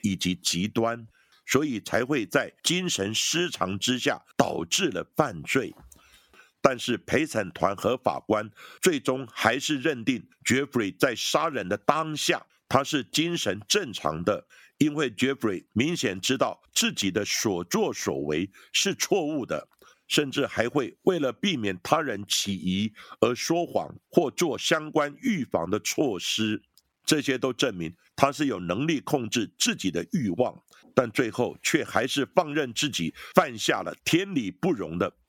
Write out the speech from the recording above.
以及极端，所以才会在精神失常之下导致了犯罪。但是陪审团和法官。最终还是认定 Jeffrey 在杀人的当下，他是精神正常的，因为 Jeffrey 明显知道自己的所作所为是错误的，甚至还会为了避免他人起疑而说谎或做相关预防的措施，这些都证明他是有能力控制自己的欲望，但最后却还是放任自己犯下了天理不容的